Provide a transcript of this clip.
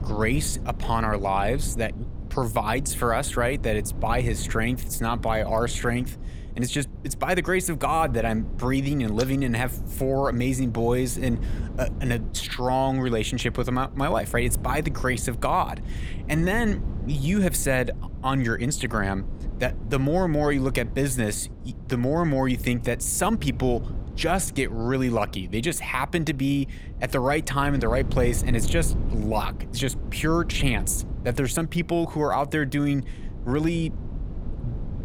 grace upon our lives that provides for us, right? That it's by His strength, it's not by our strength, and it's just it's by the grace of God that I'm breathing and living and have four amazing boys and a strong relationship with my, my wife, right? It's by the grace of God. And then you have said on your Instagram that the more and more you look at business, the more and more you think that some people just get really lucky they just happen to be at the right time in the right place and it's just luck it's just pure chance that there's some people who are out there doing really